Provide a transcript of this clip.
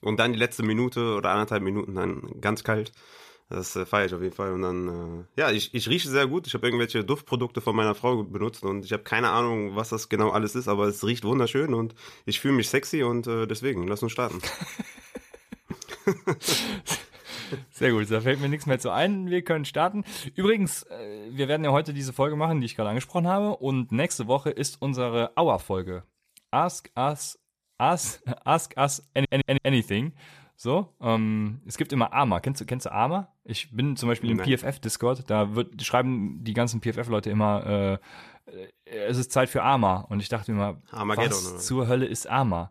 und dann die letzte Minute oder anderthalb Minuten, dann ganz kalt. Das äh, feiere ich auf jeden Fall. Und dann äh, ja, ich ich rieche sehr gut. Ich habe irgendwelche Duftprodukte von meiner Frau benutzt und ich habe keine Ahnung, was das genau alles ist, aber es riecht wunderschön und ich fühle mich sexy und äh, deswegen, lass uns starten. Sehr gut, da fällt mir nichts mehr zu ein, wir können starten, übrigens, wir werden ja heute diese Folge machen, die ich gerade angesprochen habe und nächste Woche ist unsere hour folge ask us, ask, ask us Anything, so, um, es gibt immer Arma, du, kennst du Arma? Ich bin zum Beispiel im Nein. PFF-Discord, da wird, schreiben die ganzen PFF-Leute immer, äh, es ist Zeit für Arma und ich dachte immer, Arma was geht zur Hölle ist Arma?